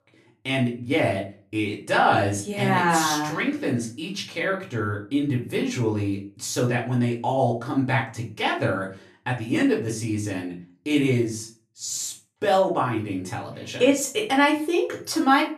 and yet it does yeah. and it strengthens each character individually so that when they all come back together at the end of the season it is spellbinding television it's it, and i think to my